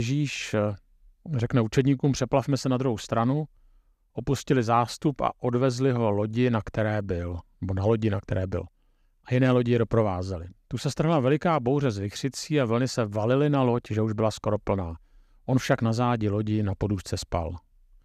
řekne učedníkům, přeplavme se na druhou stranu, opustili zástup a odvezli ho lodi, na které byl, nebo na lodi, na které byl. A jiné lodi je doprovázeli. Tu se strhla veliká bouře z vychřicí a vlny se valily na loď, že už byla skoro plná. On však na zádi lodi na podůžce spal.